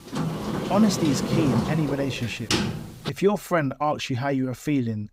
Honesty is key in any relationship. If your friend asks you how you are feeling,